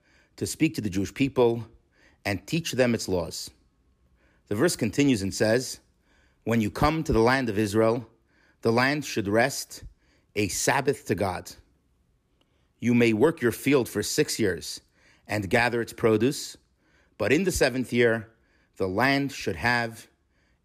to speak to the Jewish people and teach them its laws. The verse continues and says When you come to the land of Israel, the land should rest a Sabbath to God. You may work your field for six years and gather its produce, but in the seventh year, the land should have